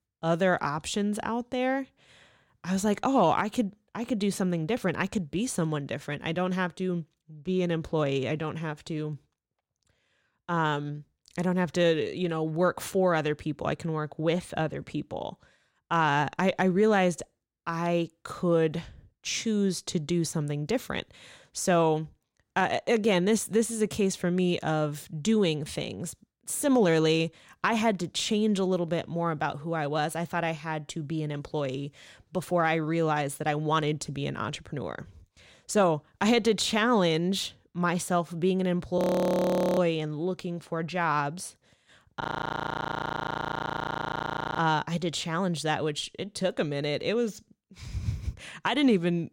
other options out there. I was like, "Oh, I could I could do something different. I could be someone different. I don't have to be an employee. I don't have to um I don't have to, you know, work for other people. I can work with other people. Uh I I realized I could choose to do something different. So, uh, again, this this is a case for me of doing things similarly i had to change a little bit more about who i was i thought i had to be an employee before i realized that i wanted to be an entrepreneur so i had to challenge myself being an employee and looking for jobs uh, i had to challenge that which it took a minute it was i didn't even